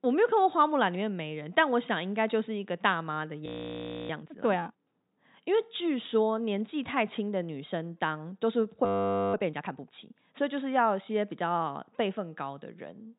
我没有看过花木兰里面媒人，但我想应该就是一个大妈的样子对啊。因为据说年纪太轻的女生当都、就是会被人家看不起，所以就是要些比较辈分高的人